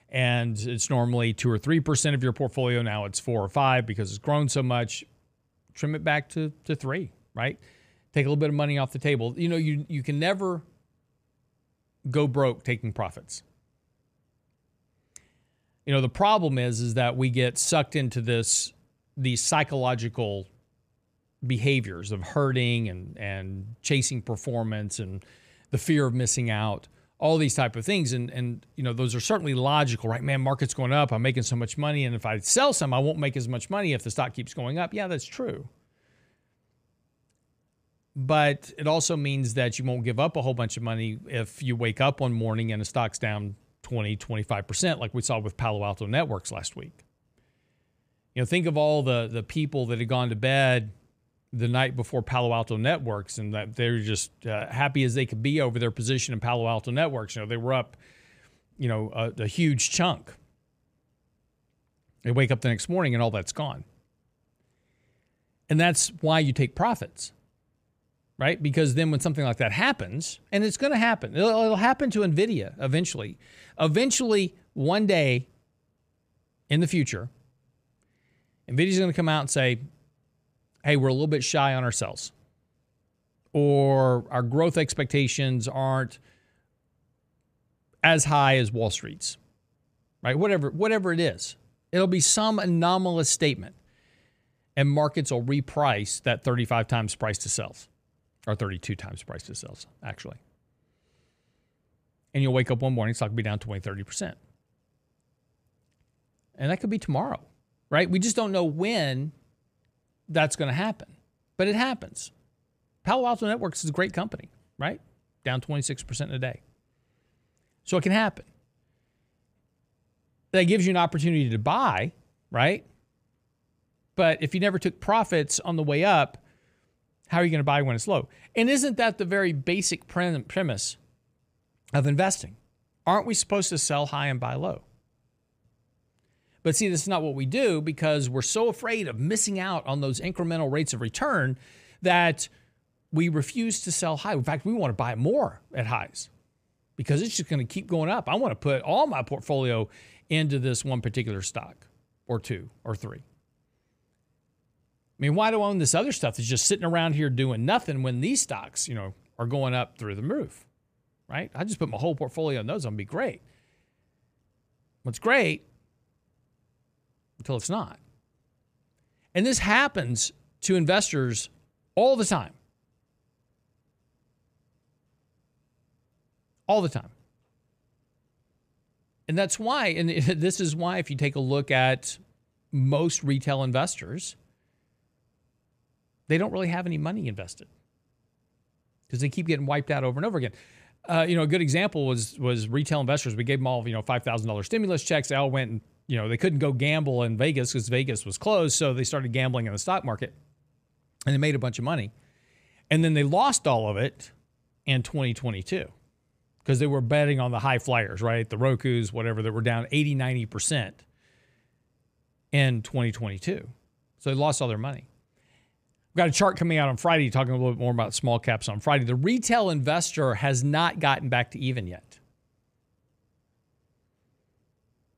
and it's normally two or three percent of your portfolio. Now it's four or five because it's grown so much. Trim it back to to three right take a little bit of money off the table you know you, you can never go broke taking profits you know the problem is is that we get sucked into this these psychological behaviors of hurting and and chasing performance and the fear of missing out all these type of things and and you know those are certainly logical right man markets going up i'm making so much money and if i sell some i won't make as much money if the stock keeps going up yeah that's true but it also means that you won't give up a whole bunch of money if you wake up one morning and the stock's down 20, 25% like we saw with Palo Alto Networks last week. You know, think of all the, the people that had gone to bed the night before Palo Alto Networks and that they're just uh, happy as they could be over their position in Palo Alto Networks, you know, they were up you know a, a huge chunk. They wake up the next morning and all that's gone. And that's why you take profits right because then when something like that happens and it's going to happen it'll, it'll happen to nvidia eventually eventually one day in the future nvidia's going to come out and say hey we're a little bit shy on ourselves or our growth expectations aren't as high as wall street's right whatever, whatever it is it'll be some anomalous statement and markets will reprice that 35 times price to sell's or 32 times the price it sells, actually. And you'll wake up one morning, it's not going to be down 20, 30%. And that could be tomorrow, right? We just don't know when that's going to happen. But it happens. Palo Alto Networks is a great company, right? Down 26% in a day. So it can happen. That gives you an opportunity to buy, right? But if you never took profits on the way up, how are you going to buy when it's low? And isn't that the very basic premise of investing? Aren't we supposed to sell high and buy low? But see, this is not what we do because we're so afraid of missing out on those incremental rates of return that we refuse to sell high. In fact, we want to buy more at highs because it's just going to keep going up. I want to put all my portfolio into this one particular stock or two or three. I mean, why do I own this other stuff that's just sitting around here doing nothing when these stocks, you know, are going up through the roof? Right? I just put my whole portfolio on those and be great. What's great until it's not. And this happens to investors all the time. All the time. And that's why and this is why if you take a look at most retail investors, they don't really have any money invested because they keep getting wiped out over and over again. Uh, you know, a good example was was retail investors. We gave them all, you know, $5,000 stimulus checks. They all went and, you know, they couldn't go gamble in Vegas because Vegas was closed. So they started gambling in the stock market and they made a bunch of money. And then they lost all of it in 2022 because they were betting on the high flyers, right? The Rokus, whatever, that were down 80, 90% in 2022. So they lost all their money got a chart coming out on Friday talking a little bit more about small caps on Friday. The retail investor has not gotten back to even yet.